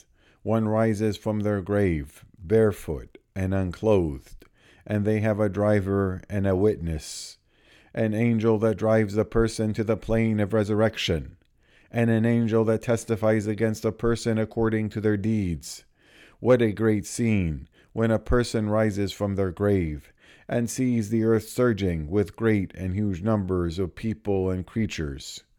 One rises from their grave, barefoot and unclothed, and they have a driver and a witness, an angel that drives the person to the plain of resurrection, and an angel that testifies against a person according to their deeds. What a great scene when a person rises from their grave and sees the earth surging with great and huge numbers of people and creatures.